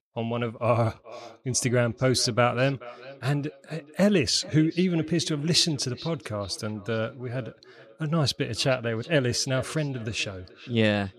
on one of our instagram posts about them and Ellis, who even appears to have listened to the podcast, and uh, we had a nice bit of chat there with Ellis, now friend of the show. Yeah,